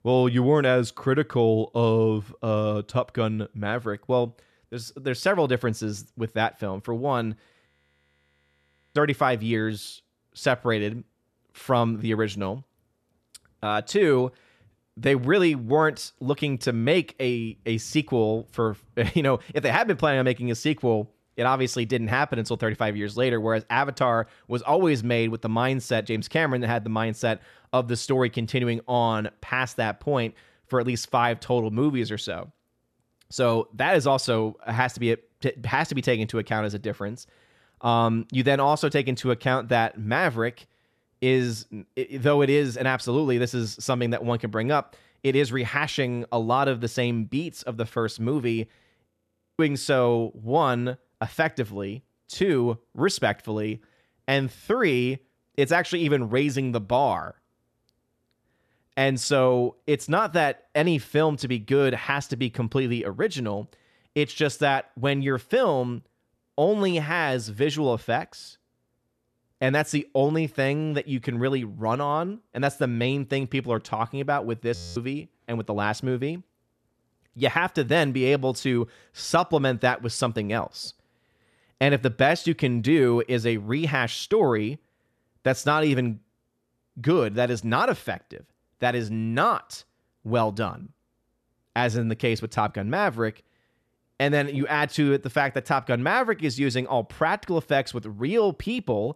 well you weren't as critical of uh, top gun maverick well there's, there's several differences with that film. For one, 35 years separated from the original. Uh, two, they really weren't looking to make a a sequel for you know, if they had been planning on making a sequel, it obviously didn't happen until 35 years later. whereas Avatar was always made with the mindset James Cameron that had the mindset of the story continuing on past that point for at least five total movies or so so that is also has to be it has to be taken into account as a difference um, you then also take into account that maverick is it, though it is and absolutely this is something that one can bring up it is rehashing a lot of the same beats of the first movie doing so one effectively two respectfully and three it's actually even raising the bar and so it's not that any film to be good has to be completely original. It's just that when your film only has visual effects, and that's the only thing that you can really run on, and that's the main thing people are talking about with this movie and with the last movie, you have to then be able to supplement that with something else. And if the best you can do is a rehash story that's not even good, that is not effective. That is not well done, as in the case with Top Gun Maverick. And then you add to it the fact that Top Gun Maverick is using all practical effects with real people